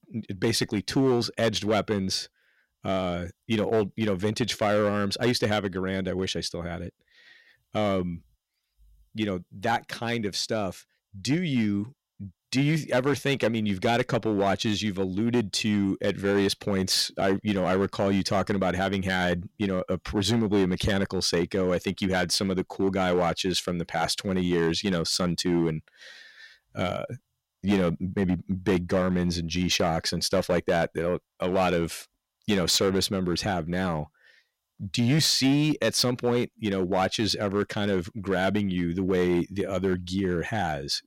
basically tools, edged weapons, uh, you know old you know vintage firearms. I used to have a garand. I wish I still had it. Um, you know that kind of stuff. Do you? Do you ever think I mean you've got a couple watches you've alluded to at various points? I you know, I recall you talking about having had, you know, a presumably a mechanical Seiko. I think you had some of the cool guy watches from the past twenty years, you know, Sun Two and uh, you know, maybe big Garmin's and G Shocks and stuff like that that a lot of, you know, service members have now. Do you see at some point, you know, watches ever kind of grabbing you the way the other gear has?